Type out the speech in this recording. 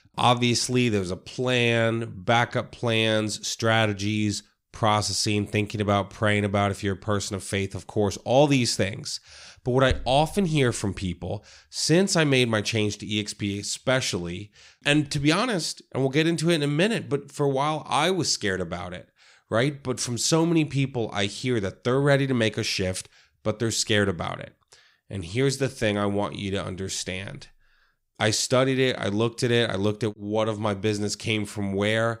obviously there's a plan backup plans strategies Processing, thinking about, praying about if you're a person of faith, of course, all these things. But what I often hear from people since I made my change to EXP, especially, and to be honest, and we'll get into it in a minute, but for a while I was scared about it, right? But from so many people, I hear that they're ready to make a shift, but they're scared about it. And here's the thing I want you to understand I studied it, I looked at it, I looked at what of my business came from where